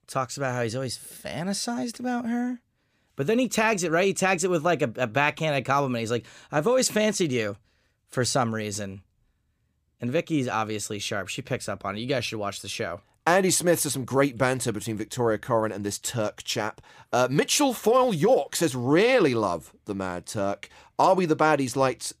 talks about how he's always fantasized about her. But then he tags it, right? He tags it with like a, a backhanded compliment. He's like, I've always fancied you for some reason. And Vicky's obviously sharp. She picks up on it. You guys should watch the show. Andy Smith says some great banter between Victoria Corrin and this Turk chap. Uh, Mitchell Foyle York says, Really love the Mad Turk. Are we the baddies? Liked